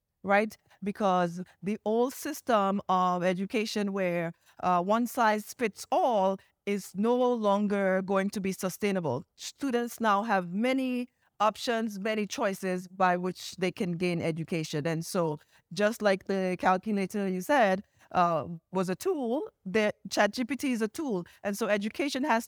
right? Because the old system of education, where uh, one size fits all, is no longer going to be sustainable. Students now have many options, many choices by which they can gain education. And so, just like the calculator you said, uh, was a tool chat is a tool and so education has